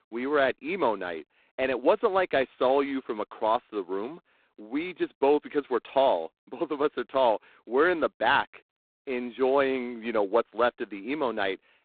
We were at emo night, and it wasn't like I saw you from across the room we just both because we're tall both of us are tall we're in the back enjoying you know what's left of the emo night